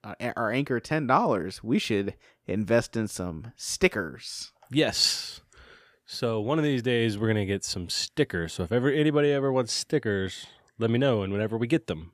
uh our anchor ten dollars, we should invest in some stickers. Yes. So one of these days we're gonna get some stickers. So if ever anybody ever wants stickers, let me know, and whenever we get them.